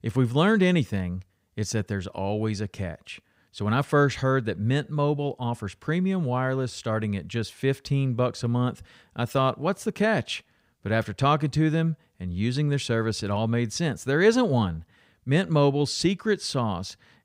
if we've learned anything, it's that there's always a catch so when i first heard that mint mobile offers premium wireless starting at just fifteen bucks a month i thought what's the catch but after talking to them and using their service it all made sense there isn't one mint mobile's secret sauce